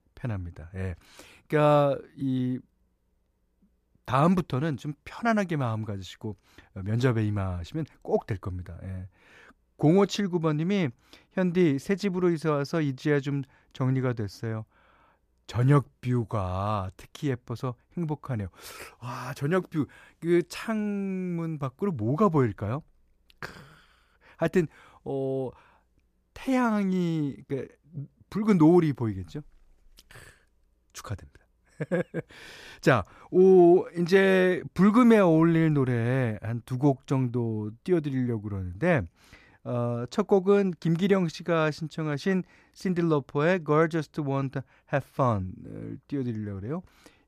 편합니다. 예. 그니까, 이, 다음부터는 좀 편안하게 마음 가지시고, 면접에 임하시면 꼭될 겁니다. 예. 0579번님이, 현디, 새 집으로 이사와서 이제야 좀 정리가 됐어요. 저녁 뷰가 특히 예뻐서 행복하네요. 와, 저녁 뷰. 그 창문 밖으로 뭐가 보일까요? 하여튼, 어, 태양이, 그, 붉은 노을이 보이겠죠? 축하드립니다. 자, 오, 이제, 붉음에 어울릴 노래 한두곡 정도 띄워드리려고 그러는데, 어, 첫 곡은 김기령 씨가 신청하신 싱딜로퍼의 *Gorgeous* want to have fun*을 띄워드리려고 해요.